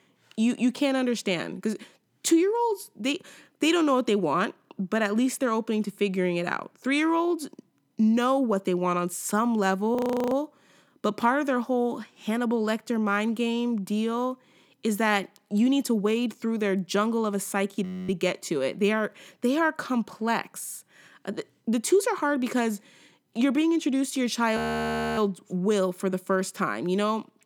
you you can't understand. Because two-year-olds they, they don't know what they want, but at least they're opening to figuring it out. Three-year-olds know what they want on some level, but part of their whole Hannibal Lecter mind game deal is that you need to wade through their jungle of a psyche to get to it. They are they are complex. The, the twos are hard because you're being introduced to your child's will for the first time you know